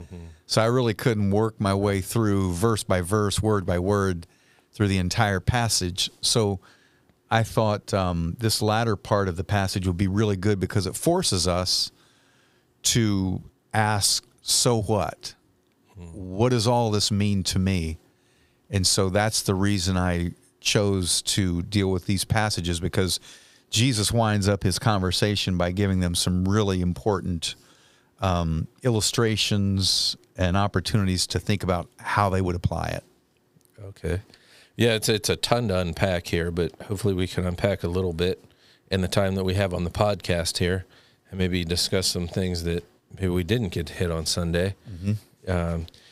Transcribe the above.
so I really couldn't work my way through verse by verse, word by word, through the entire passage. So, I thought um, this latter part of the passage would be really good because it forces us to ask, so what? What does all this mean to me? And so that's the reason I chose to deal with these passages because Jesus winds up his conversation by giving them some really important um, illustrations and opportunities to think about how they would apply it. Yeah, it's it's a ton to unpack here, but hopefully we can unpack a little bit in the time that we have on the podcast here, and maybe discuss some things that maybe we didn't get hit on Sunday. Mm-hmm. Um,